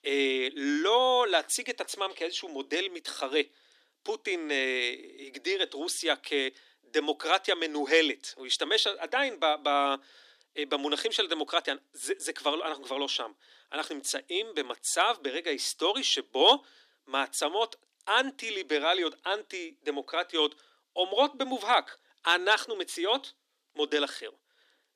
אה, לא להציג את עצמם כאיזשהו מודל מתחרה. פוטין אה, הגדיר את רוסיה כדמוקרטיה מנוהלת. הוא השתמש עדיין ב, ב, אה, במונחים של דמוקרטיה. זה, זה כבר, אנחנו כבר לא שם. אנחנו נמצאים במצב, ברגע היסטורי, שבו... מעצמות אנטי-ליברליות, אנטי-דמוקרטיות, אומרות במובהק, אנחנו מציעות מודל אחר.